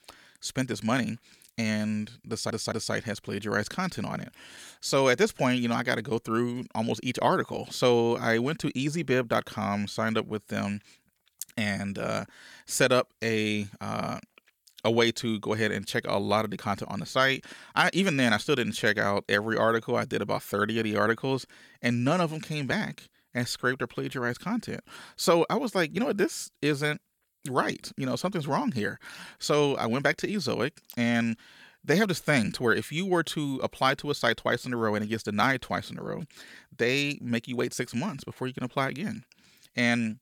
spent this money and the site has plagiarized content on it. So at this point, you know, I got to go through almost each article. So I went to easybib.com, signed up with them. And uh, set up a uh, a way to go ahead and check a lot of the content on the site. I Even then, I still didn't check out every article. I did about 30 of the articles, and none of them came back and scraped or plagiarized content. So I was like, you know what? This isn't right. You know, something's wrong here. So I went back to Ezoic, and they have this thing to where if you were to apply to a site twice in a row and it gets denied twice in a row, they make you wait six months before you can apply again. And